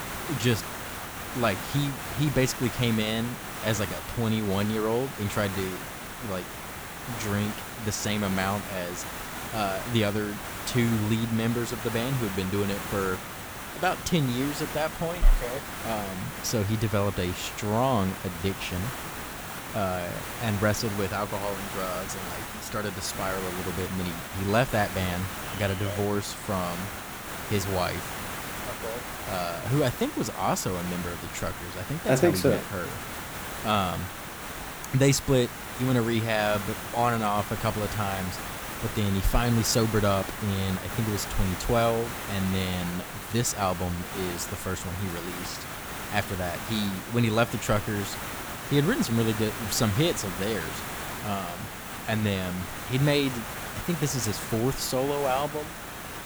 just like he he basically came in as like a 21 year old and tried to like drink the same amount as uh, the other two lead members of the band who had been doing it for about 10 years at that point okay um so he developed a strong addiction uh and wrestled with alcohol and drugs and like he started to spiral a little bit and then he he left that band got a divorce right. from his wife okay uh, who I think was also a member of the Truckers. I think that's I think how we so. met her. Um, they split. He went to rehab on and off a couple of times, but then he finally sobered up in I think it was 2012. And then this album is the first one he released after that. He when he left the Truckers, he had written some really good some hits of theirs. Um, and then he'd made I think this is his fourth solo album.